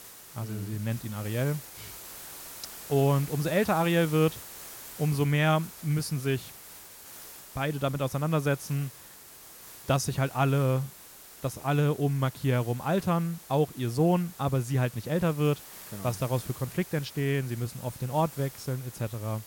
also mhm. sie nennt ihn Ariel. Und umso älter Ariel wird, umso mehr müssen sich beide damit auseinandersetzen, dass sich halt alle, dass alle um Makia herum altern, auch ihr Sohn, aber sie halt nicht älter wird. Genau. Was daraus für Konflikte entstehen, sie müssen oft den Ort wechseln etc.